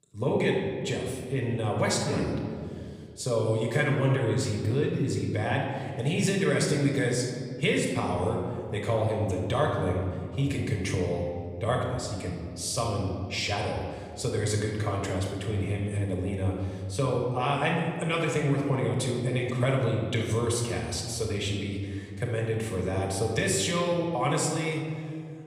Logan Jeff in uh, Westworld. Hmm. So you kind of wonder is he good? Is he bad? And he's interesting because his power, they call him the Darkling. He can control darkness, he can summon shadow. So there is a good contrast between him and Alina. So, uh, and another thing worth pointing out too an incredibly diverse cast. So they should be commended for that. So, this show, honestly,